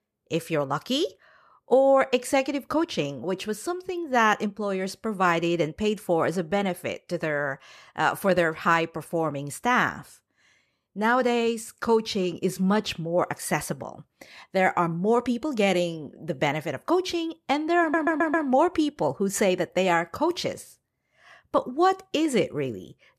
if you're lucky or executive coaching which was something that employers provided and paid for as a benefit to their uh, for their high performing staff nowadays coaching is much more accessible there are more people getting the benefit of coaching and there are more people who say that they are coaches but what is it really?